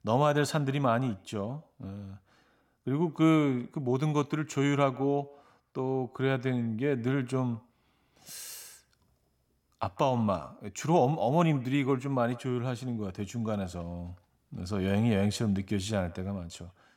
넘어야 될 산들이 많이 있죠. 그리고 그, 그 모든 것들을 조율하고 또 그래야 되는 게늘 좀, 아빠, 엄마, 주로 어머, 어머님들이 이걸 좀 많이 조율하시는 거 같아요. 중간에서. 그래서 여행이 여행처럼 느껴지지 않을 때가 많죠.